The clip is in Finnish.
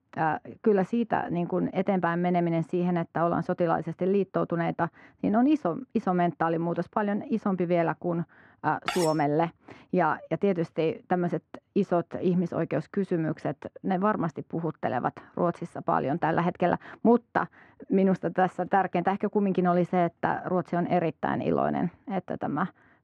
Kyllä siitä niin kun eteenpäin meneminen siihen, että ollaan sotilaisesti liittoutuneita, niin on iso, iso muutos, paljon isompi vielä kuin Suomelle. Ja, ja tietysti tämmöiset isot ihmisoikeuskysymykset, ne varmasti puhuttelevat Ruotsissa paljon tällä hetkellä, mutta minusta tässä tärkeintä ehkä kumminkin oli se, että Ruotsi on erittäin iloinen, että tämä